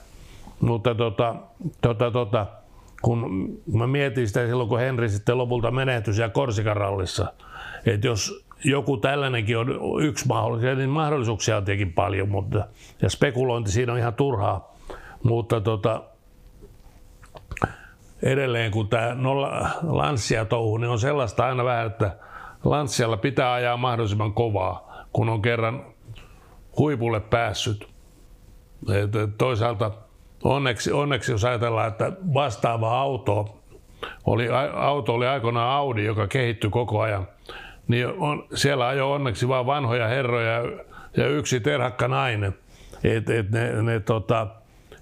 Mutta tota, tota, tota, kun mä mietin sitä silloin, kun Henri sitten lopulta menetys siellä korsikarallissa, Että jos joku tällainenkin on yksi mahdollisuus. Niin mahdollisuuksia on tietenkin paljon, mutta ja spekulointi siinä on ihan turhaa. Mutta tota, edelleen kun tämä niin on sellaista aina vähän, että lanssialla pitää ajaa mahdollisimman kovaa, kun on kerran huipulle päässyt. Et toisaalta onneksi, onneksi jos ajatellaan, että vastaava auto oli, auto oli aikoinaan Audi, joka kehittyi koko ajan. Niin siellä ajoi onneksi vain vanhoja herroja ja yksi terhakka nainen. Et, et ne, ne tota,